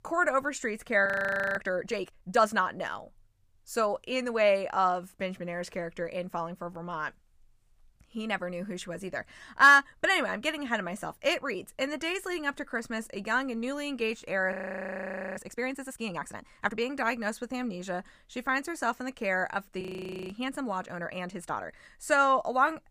Court Overstreet's character, Jake, does not know. So, in the way of Benjamin Ayer's character in Falling for Vermont. He never knew who she was either. Uh, but anyway, I'm getting ahead of myself. It reads In the days leading up to Christmas, a young and newly engaged heiress experiences a skiing accident. After being diagnosed with amnesia, she finds herself in the care of the handsome lodge owner and his daughter. So, along